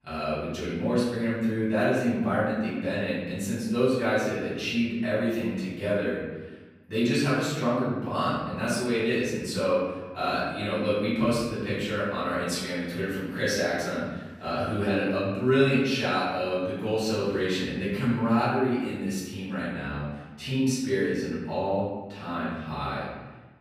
Uh, with Jody Morris bringing them through. That is the environment they've been in. And since those guys have achieved everything together, they just have a stronger bond. And that's the way it is. And so, uh, you know, look, we posted the picture on our Instagram and Twitter from Chris Axon, uh, who had a brilliant shot of the goal celebration and the camaraderie in this team right now. Team spirit is an all time high.